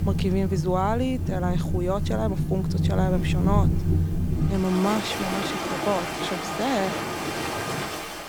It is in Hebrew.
מרכיבים ויזואלית, אלא האיכויות שלהם, הפונקציות שלהם הן שונות, הן ממש ממש אחרות. עכשיו זה,